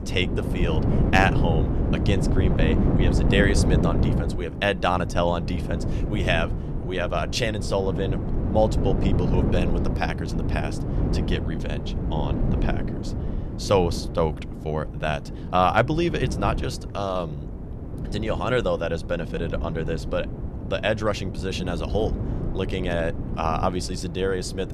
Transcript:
take the field at home against green bay we have zadarius smith on defense we have ed donatell on defense we have we have Channing uh, Sullivan, multiple people who have been with the Packers in the past to get revenge on the Packers. So stoked for that. Uh, I believe it's not just um, Daniel Hunter, though, that has benefited under this, but the edge rushing position as a whole. Looking at uh, obviously Zadarius Smith